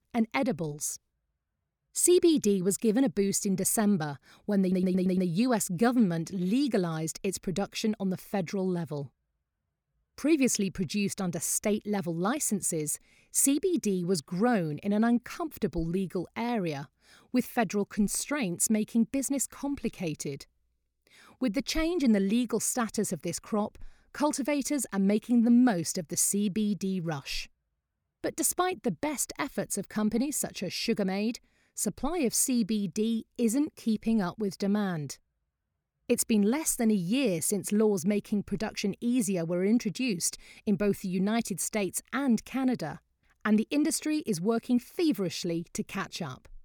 and edibles. CBD was given a boost in December when the US government legalised its production on the federal level. Previously produced under state level licences, CBD was grown in an uncomfortable legal area, with federal constraints making business complicated. With the change in the legal status of this crop, cultivators are making the most of the CBD rush. But despite the best efforts of companies such as SugarMade, supply of CBD isn't keeping up with demand. It's been less than a year since laws making production easier were introduced in both the United States and Canada, and the industry is working feverishly to catch up.